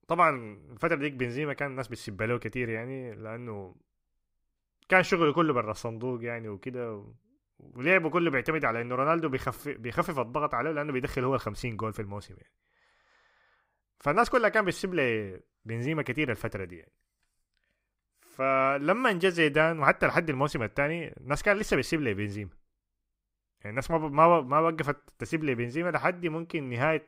طبعا الفترة ديك بنزيما كان الناس بتسيب كتير يعني لانه كان شغله كله برا الصندوق يعني وكده واللعب كله بيعتمد على انه رونالدو بيخفف الضغط عليه لانه بيدخل هو الخمسين جول في الموسم يعني فالناس كلها كان بتسيب بنزيمة كتير الفترة دي يعني فلما انجز زيدان وحتى لحد الموسم الثاني الناس كان لسه بيسيب لي بنزيما يعني الناس ما ما وقفت تسيب لي بنزيما لحد ممكن نهايه